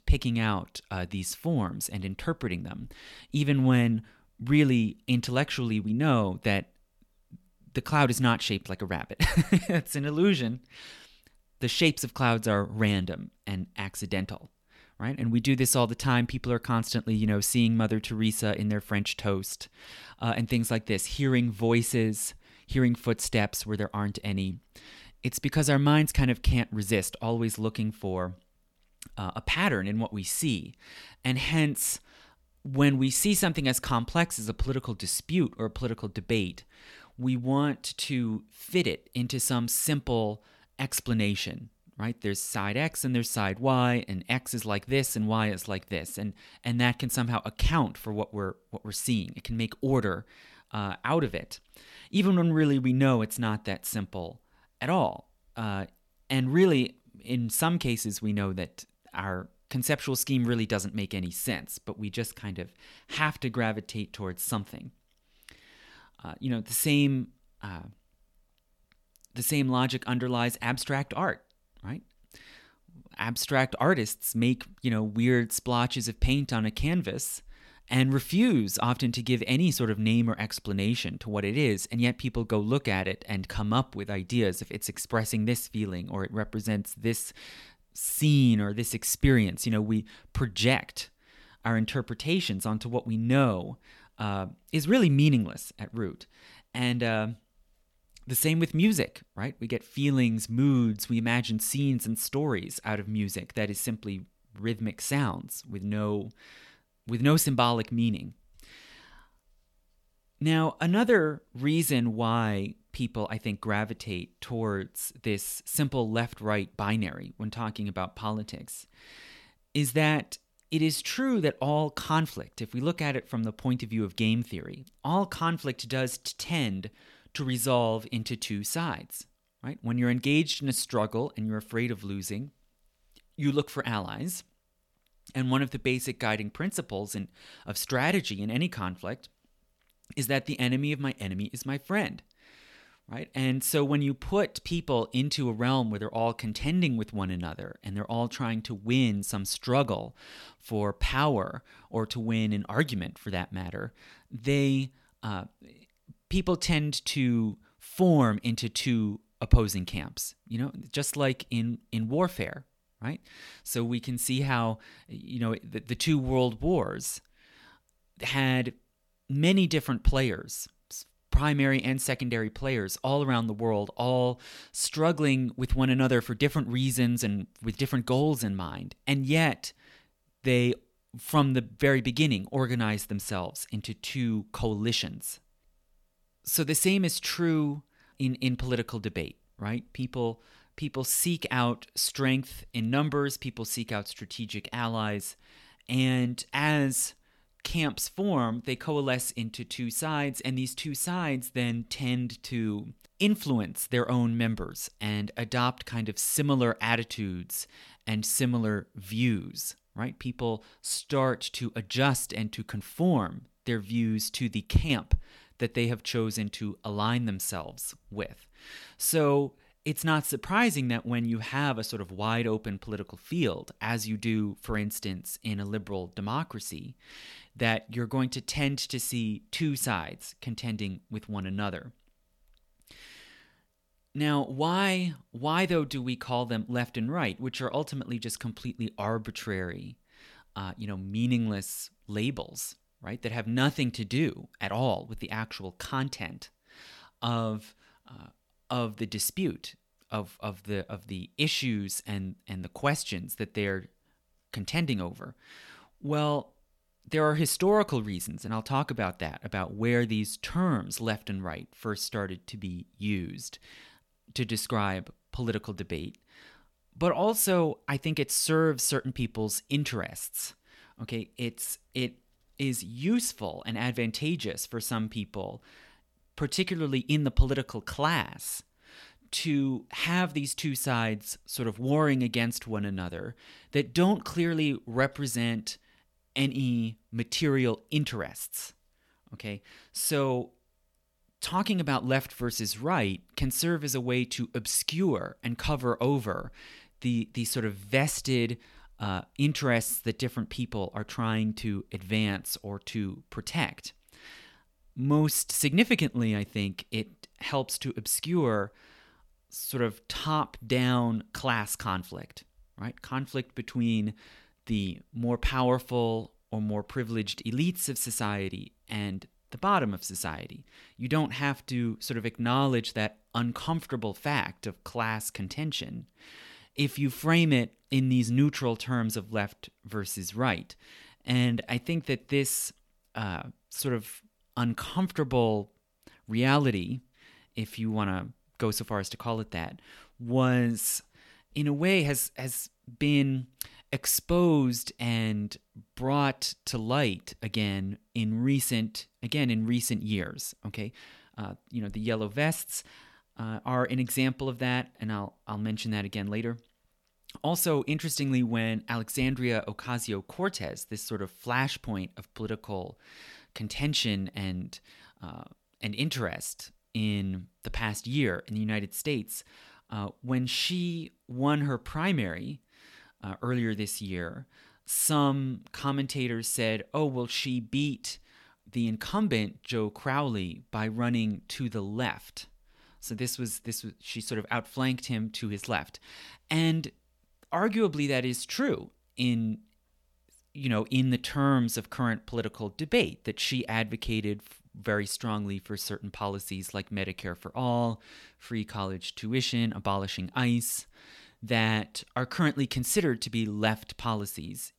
picking out uh, these forms and interpreting them, even when really intellectually we know that the cloud is not shaped like a rabbit. it's an illusion. The shapes of clouds are random and accidental. Right? and we do this all the time people are constantly you know seeing mother teresa in their french toast uh, and things like this hearing voices hearing footsteps where there aren't any it's because our minds kind of can't resist always looking for uh, a pattern in what we see and hence when we see something as complex as a political dispute or a political debate we want to fit it into some simple explanation right, there's side x and there's side y, and x is like this and y is like this, and, and that can somehow account for what we're, what we're seeing. it can make order uh, out of it, even when really we know it's not that simple at all. Uh, and really, in some cases, we know that our conceptual scheme really doesn't make any sense, but we just kind of have to gravitate towards something. Uh, you know, the same, uh, the same logic underlies abstract art. Right, abstract artists make you know weird splotches of paint on a canvas and refuse often to give any sort of name or explanation to what it is, and yet people go look at it and come up with ideas if it's expressing this feeling or it represents this scene or this experience. you know we project our interpretations onto what we know uh, is really meaningless at root and. Uh, the same with music, right? We get feelings, moods, we imagine scenes and stories out of music that is simply rhythmic sounds with no with no symbolic meaning. Now, another reason why people I think gravitate towards this simple left-right binary when talking about politics is that it is true that all conflict, if we look at it from the point of view of game theory, all conflict does tend to resolve into two sides, right? When you're engaged in a struggle and you're afraid of losing, you look for allies. And one of the basic guiding principles and of strategy in any conflict is that the enemy of my enemy is my friend, right? And so when you put people into a realm where they're all contending with one another and they're all trying to win some struggle for power or to win an argument for that matter, they. Uh, People tend to form into two opposing camps, you know, just like in, in warfare, right? So we can see how, you know, the, the two world wars had many different players, primary and secondary players, all around the world, all struggling with one another for different reasons and with different goals in mind. And yet they, from the very beginning, organized themselves into two coalitions so the same is true in, in political debate right people people seek out strength in numbers people seek out strategic allies and as camps form they coalesce into two sides and these two sides then tend to influence their own members and adopt kind of similar attitudes and similar views right people start to adjust and to conform their views to the camp that they have chosen to align themselves with so it's not surprising that when you have a sort of wide open political field as you do for instance in a liberal democracy that you're going to tend to see two sides contending with one another. now why why though do we call them left and right which are ultimately just completely arbitrary uh, you know meaningless labels right that have nothing to do at all with the actual content of uh, of the dispute of of the of the issues and and the questions that they're contending over well there are historical reasons and I'll talk about that about where these terms left and right first started to be used to describe political debate but also I think it serves certain people's interests okay it's it is useful and advantageous for some people particularly in the political class to have these two sides sort of warring against one another that don't clearly represent any material interests okay so talking about left versus right can serve as a way to obscure and cover over the, the sort of vested uh, interests that different people are trying to advance or to protect. Most significantly, I think, it helps to obscure sort of top down class conflict, right? Conflict between the more powerful or more privileged elites of society and the bottom of society. You don't have to sort of acknowledge that uncomfortable fact of class contention. If you frame it in these neutral terms of left versus right, and I think that this uh, sort of uncomfortable reality, if you want to go so far as to call it that, was, in a way, has has been exposed and brought to light again in recent again in recent years. Okay, uh, you know the yellow vests. Uh, are an example of that, and I'll I'll mention that again later. Also, interestingly, when Alexandria Ocasio Cortez, this sort of flashpoint of political contention and uh, and interest in the past year in the United States, uh, when she won her primary uh, earlier this year, some commentators said, "Oh, well, she beat the incumbent Joe Crowley by running to the left." So this was this was she sort of outflanked him to his left. And arguably that is true in you know in the terms of current political debate that she advocated very strongly for certain policies like Medicare for all, free college tuition, abolishing ICE that are currently considered to be left policies